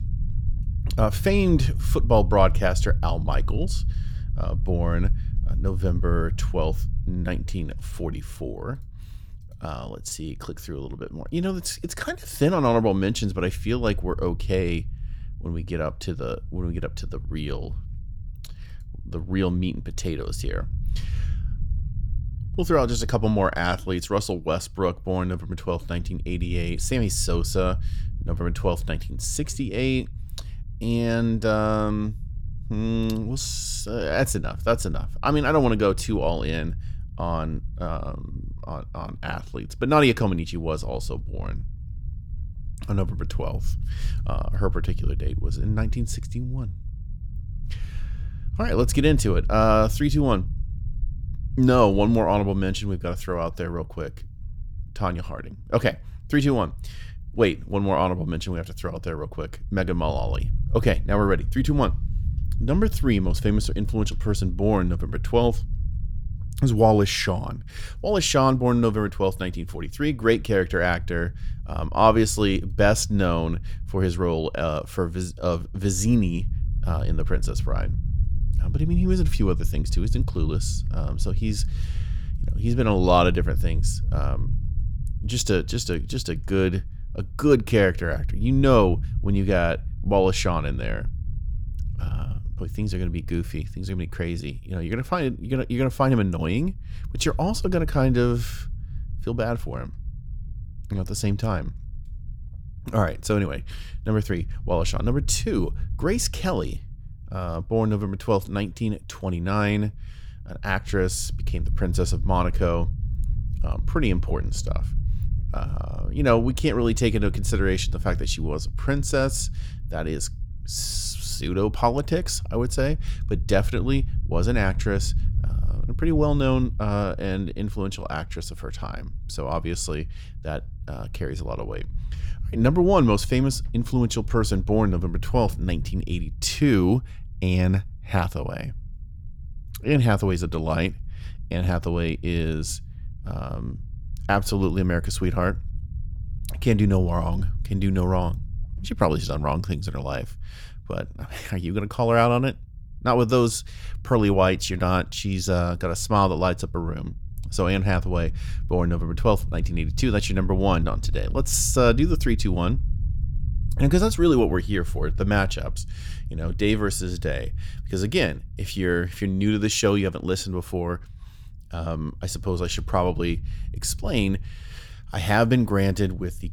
Uh, famed football broadcaster Al Michaels, uh, born uh, November twelfth, nineteen forty four. Uh, let's see. Click through a little bit more. You know, it's it's kind of thin on honorable mentions, but I feel like we're okay when we get up to the when we get up to the real, the real meat and potatoes here. We'll throw out just a couple more athletes: Russell Westbrook, born November twelfth, nineteen eighty-eight; Sammy Sosa, November twelfth, nineteen sixty-eight, and um, we'll that's enough. That's enough. I mean, I don't want to go too all in on um on, on athletes, but Nadia Comaneci was also born on November twelfth. Uh, her particular date was in nineteen sixty-one. All right, let's get into it. Uh Three, two, one. No, one more honorable mention we've got to throw out there real quick, Tanya Harding. Okay, three, two, one. Wait, one more honorable mention we have to throw out there real quick, Malali. Okay, now we're ready. Three, two, one. Number three, most famous or influential person born November twelfth, is Wallace Shawn. Wallace Shawn, born November twelfth, nineteen forty-three. Great character actor, um, obviously best known for his role uh, for Viz- of Vizini uh, in The Princess Bride. Uh, but I mean, he was in a few other things too. He's been clueless, um, so he's, you know, he's been in a lot of different things. Um, just a, just a, just a good, a good character actor. You know, when you got Wallace Shawn in there, uh, boy, things are going to be goofy. Things are going to be crazy. You know, you're going to find you you're going you're to find him annoying, but you're also going to kind of feel bad for him. You know, at the same time. All right. So anyway, number three, Wallace Shawn. Number two, Grace Kelly. Uh, born November 12th, 1929, an actress, became the Princess of Monaco. Um, pretty important stuff. Uh, you know, we can't really take into consideration the fact that she was a princess. That is pseudo politics, I would say, but definitely was an actress, uh, a pretty well known uh, and influential actress of her time. So obviously that. Uh, carries a lot of weight. All right, number one, most famous influential person born November twelfth, nineteen eighty-two, Anne Hathaway. Anne Hathaway is a delight. Anne Hathaway is um, absolutely America's sweetheart. Can do no wrong. Can do no wrong. She probably has done wrong things in her life, but are you going to call her out on it? Not with those pearly whites. You're not. She's uh, got a smile that lights up a room. So Anne Hathaway, born November twelfth, nineteen eighty two. That's your number one on today. Let's uh, do the three, two, one, and because that's really what we're here for—the matchups, you know, day versus day. Because again, if you're if you're new to the show, you haven't listened before. um, I suppose I should probably explain. I have been granted with the